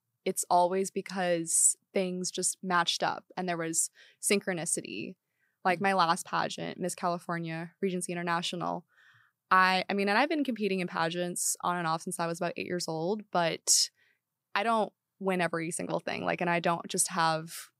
it's always because things just matched up and there was synchronicity like my last pageant Miss California Regency International I I mean and I've been competing in pageants on and off since I was about 8 years old but I don't win every single thing like and I don't just have